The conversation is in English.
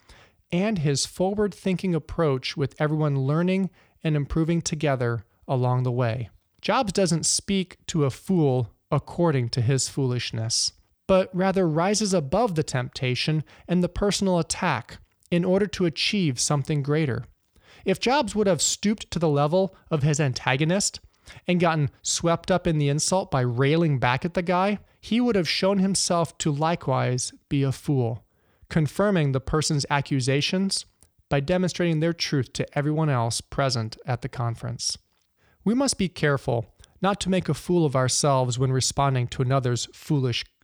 and his forward thinking approach with everyone learning and improving together along the way. Jobs doesn't speak to a fool according to his foolishness, but rather rises above the temptation and the personal attack in order to achieve something greater. If Jobs would have stooped to the level of his antagonist, and gotten swept up in the insult by railing back at the guy, he would have shown himself to likewise be a fool, confirming the person's accusations by demonstrating their truth to everyone else present at the conference. We must be careful not to make a fool of ourselves when responding to another's foolish